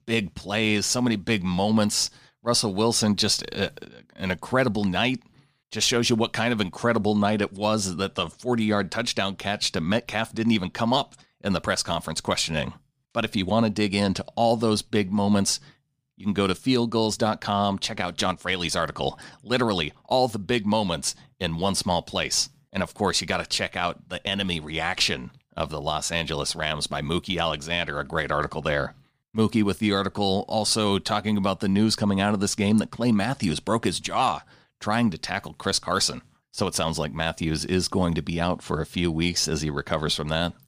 big plays. So many big moments. Russell Wilson just an incredible night just shows you what kind of incredible night it was that the 40-yard touchdown catch to Metcalf didn't even come up in the press conference questioning. But if you want to dig into all those big moments, you can go to fieldgoals.com, check out John Fraley's article, literally all the big moments in one small place. And of course, you got to check out the enemy reaction of the Los Angeles Rams by Mookie Alexander, a great article there. Mookie with the article also talking about the news coming out of this game that Clay Matthews broke his jaw trying to tackle Chris Carson. So it sounds like Matthews is going to be out for a few weeks as he recovers from that.